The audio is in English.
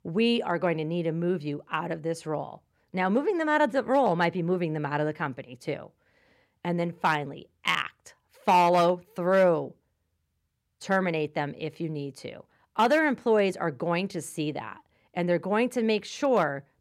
we are going to need to move you out of this role. Now, moving them out of the role might be moving them out of the company too. And then finally, act. Follow through. Terminate them if you need to. Other employees are going to see that and they're going to make sure